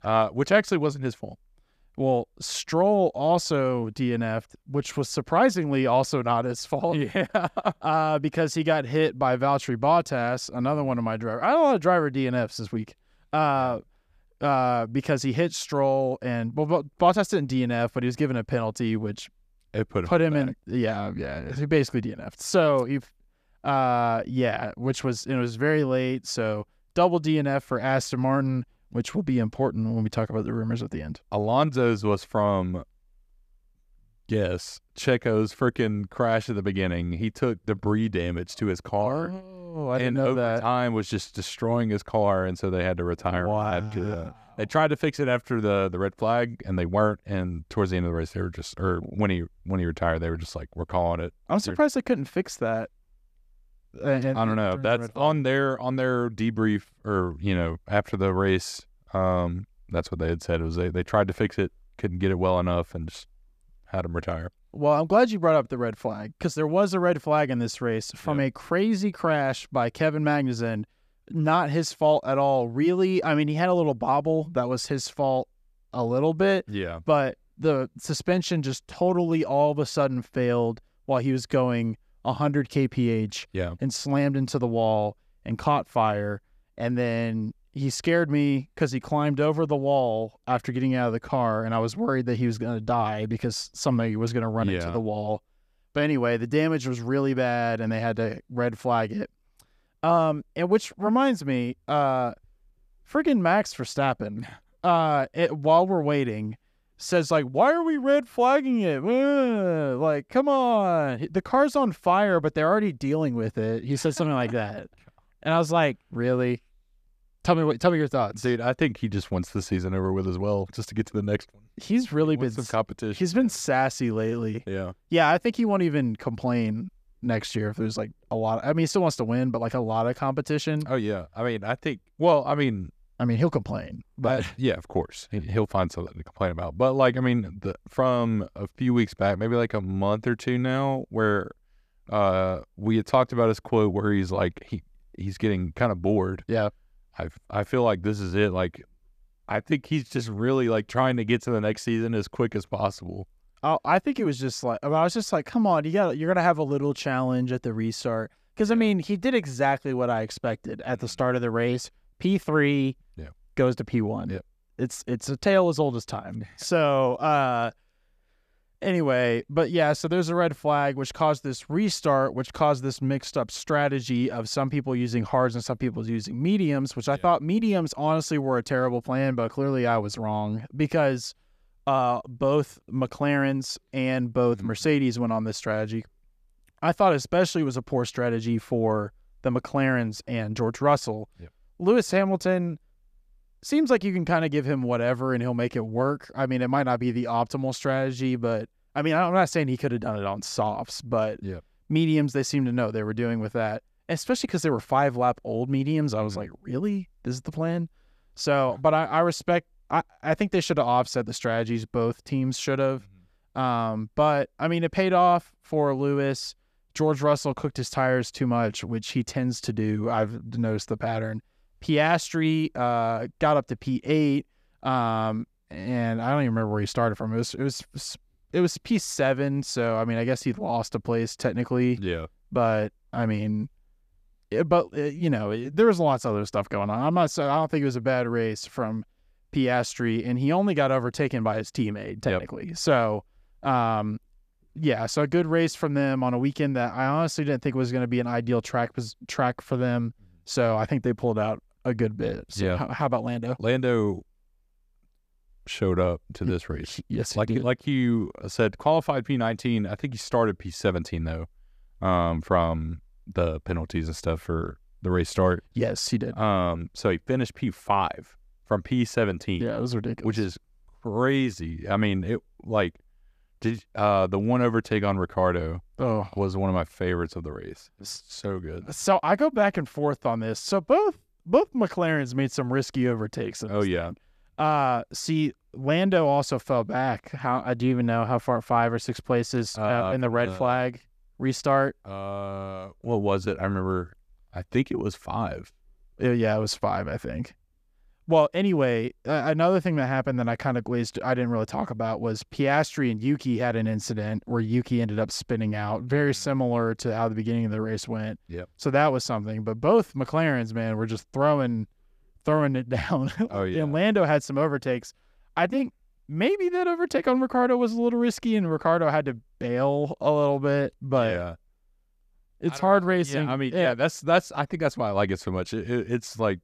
uh, which actually wasn't his fault. Well, Stroll also dnf which was surprisingly also not his fault. Yeah. uh, because he got hit by Valtteri Bottas, another one of my driver. I had a lot of driver DNFs this week uh, uh, because he hit Stroll. And, well, but- Bottas didn't DNF, but he was given a penalty, which it put him, put him in. Yeah, yeah. Yeah. He basically DNF'd. So, he've, uh, yeah, which was, it was very late. So, double DNF for Aston Martin which will be important when we talk about the rumors at the end. Alonzo's was from yes, Checo's freaking crash at the beginning. He took debris damage to his car. Oh, I didn't and know o- that time was just destroying his car and so they had to retire. Wow. They tried to fix it after the the red flag and they weren't and towards the end of the race they were just or when he when he retired they were just like we're calling it. I'm surprised they couldn't fix that. I don't know after that's the on their on their debrief or you know after the race, um, that's what they had said it was they, they tried to fix it, couldn't get it well enough and just had him retire. Well, I'm glad you brought up the red flag because there was a red flag in this race from yeah. a crazy crash by Kevin Magnussen. not his fault at all. really. I mean, he had a little bobble. that was his fault a little bit. yeah, but the suspension just totally all of a sudden failed while he was going. 100 kph yeah and slammed into the wall and caught fire and then he scared me because he climbed over the wall after getting out of the car and i was worried that he was going to die because somebody was going to run yeah. into the wall but anyway the damage was really bad and they had to red flag it um and which reminds me uh freaking max verstappen uh it, while we're waiting Says, like, why are we red flagging it? Uh, like, come on, the car's on fire, but they're already dealing with it. He said something like that, and I was like, Really? Tell me what, tell me your thoughts, dude. I think he just wants the season over with as well, just to get to the next one. He's really he been competition, he's man. been sassy lately, yeah. Yeah, I think he won't even complain next year if there's like a lot. Of, I mean, he still wants to win, but like a lot of competition. Oh, yeah, I mean, I think, well, I mean. I mean, he'll complain, but... but yeah, of course he'll find something to complain about. But like, I mean, the, from a few weeks back, maybe like a month or two now where, uh, we had talked about his quote where he's like, he, he's getting kind of bored. Yeah. I, I feel like this is it. Like, I think he's just really like trying to get to the next season as quick as possible. Oh, I think it was just like, I was just like, come on, you got you're going to have a little challenge at the restart. Cause yeah. I mean, he did exactly what I expected at the start of the race. P three yeah. goes to P one. Yeah. It's it's a tale as old as time. So uh, anyway, but yeah, so there's a red flag which caused this restart, which caused this mixed up strategy of some people using hards and some people using mediums. Which yeah. I thought mediums honestly were a terrible plan, but clearly I was wrong because uh, both McLarens and both mm-hmm. Mercedes went on this strategy. I thought especially was a poor strategy for the McLarens and George Russell. Yeah. Lewis Hamilton seems like you can kind of give him whatever, and he'll make it work. I mean, it might not be the optimal strategy, but I mean, I'm not saying he could have done it on softs, but yeah. mediums they seem to know they were doing with that, especially because they were five lap old mediums. I was mm-hmm. like, really, this is the plan? So, but I, I respect. I, I think they should have offset the strategies. Both teams should have, mm-hmm. um, but I mean, it paid off for Lewis. George Russell cooked his tires too much, which he tends to do. I've noticed the pattern. Piastri uh, got up to P8. Um, and I don't even remember where he started from. It was, it was it was P7. So, I mean, I guess he lost a place technically. Yeah. But, I mean, it, but, it, you know, it, there was lots of other stuff going on. I'm not so I don't think it was a bad race from Piastri. And he only got overtaken by his teammate technically. Yep. So, um, yeah. So, a good race from them on a weekend that I honestly didn't think was going to be an ideal track, track for them. So, I think they pulled out. A good bit. So yeah. How, how about Lando? Lando showed up to this race. Yes. He like, did. like you said, qualified P nineteen. I think he started P seventeen though, um, from the penalties and stuff for the race start. Yes, he did. Um. So he finished P five from P seventeen. Yeah, it was ridiculous. Which is crazy. I mean, it like did uh the one overtake on Ricardo. Oh. was one of my favorites of the race. So good. So I go back and forth on this. So both. Both McLarens made some risky overtakes. Oh yeah. Uh, see, Lando also fell back. How I do you even know how far? Five or six places in uh, uh, the red uh, flag restart. Uh, what was it? I remember. I think it was five. It, yeah, it was five. I think. Well, anyway, uh, another thing that happened that I kind of glazed—I didn't really talk about—was Piastri and Yuki had an incident where Yuki ended up spinning out, very similar to how the beginning of the race went. Yeah. So that was something. But both McLarens, man, were just throwing, throwing it down. Oh yeah. And Lando had some overtakes. I think maybe that overtake on Ricardo was a little risky, and Ricardo had to bail a little bit. But yeah. it's I, hard uh, racing. Yeah, I mean, yeah, that's that's. I think that's why I like it so much. It, it, it's like.